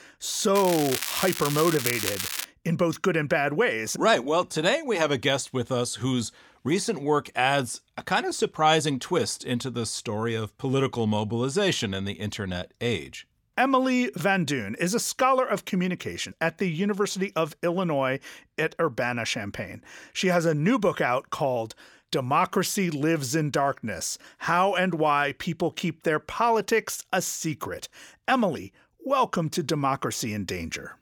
so hyper motivated in both good and bad ways. Right. Well, today we have a guest with us whose recent work adds a kind of surprising twist into the story of political mobilization in the internet age. Emily Van Doon is a scholar of communication at the University of Illinois at Urbana Champaign. She has a new book out called Democracy Lives in Darkness How and Why People Keep Their Politics a Secret. Emily, welcome to Democracy in Danger.